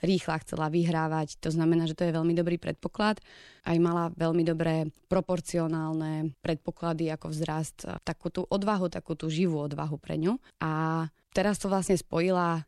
rýchla, chcela vyhrávať. To znamená, že to je veľmi dobrý predpoklad. Aj mala veľmi dobré proporcionálne predpoklady ako vzrast, takú tú odvahu, takú tú živú odvahu pre ňu. A teraz to vlastne spojila